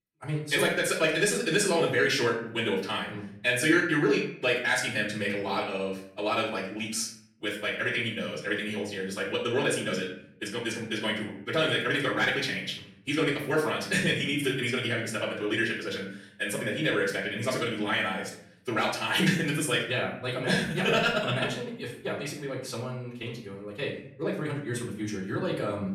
I mean, so. it's like that's like, and this is and this is all in a very short window of time, mm-hmm. and so you're you're really. Like asking him to make a lot of a lot of like leaps with like everything he knows and everything he holds dear and just like what the world as he knows it is is is going to they're telling him that everything's going to radically change Mm -hmm. he's going to be at the forefront and he needs to and he's going to be having to step up into a leadership position and something that he never expected and he's also going to be lionized. Throughout time and it's just like Yeah. Like imagine, yeah uh, imagine if yeah basically like someone came to you and they're like, Hey, we're like three hundred years from the future. You're like um